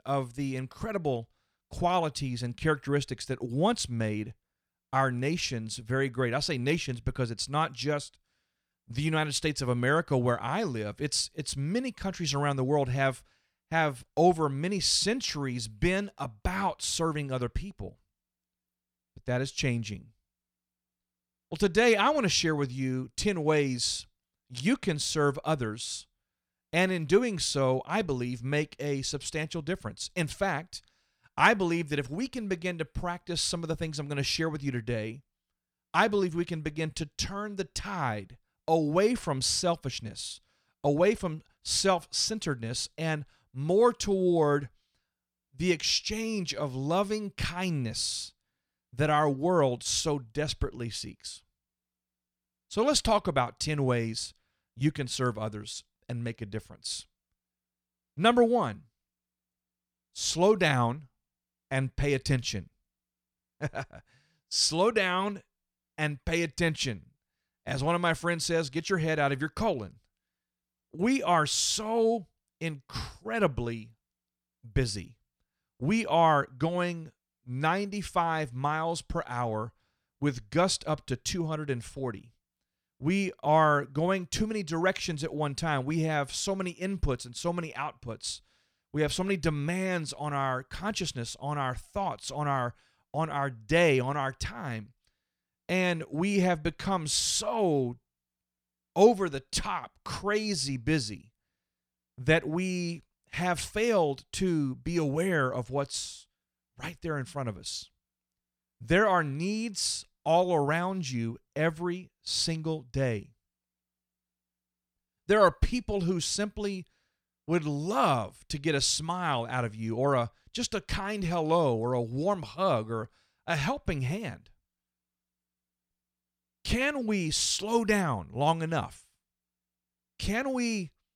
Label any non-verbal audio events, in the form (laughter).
of the incredible qualities and characteristics that once made our nations very great i say nations because it's not just the united states of america where i live it's it's many countries around the world have have over many centuries been about serving other people but that is changing well today i want to share with you 10 ways you can serve others, and in doing so, I believe, make a substantial difference. In fact, I believe that if we can begin to practice some of the things I'm going to share with you today, I believe we can begin to turn the tide away from selfishness, away from self centeredness, and more toward the exchange of loving kindness that our world so desperately seeks. So, let's talk about 10 ways you can serve others and make a difference number 1 slow down and pay attention (laughs) slow down and pay attention as one of my friends says get your head out of your colon we are so incredibly busy we are going 95 miles per hour with gust up to 240 we are going too many directions at one time we have so many inputs and so many outputs we have so many demands on our consciousness on our thoughts on our on our day on our time and we have become so over the top crazy busy that we have failed to be aware of what's right there in front of us there are needs all around you every single day there are people who simply would love to get a smile out of you or a just a kind hello or a warm hug or a helping hand can we slow down long enough can we